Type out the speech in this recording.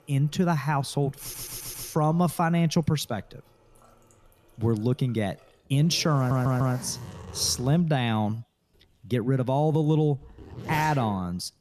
into the household from a financial perspective, we're looking at insurance, slim down, get rid of all the little add ons,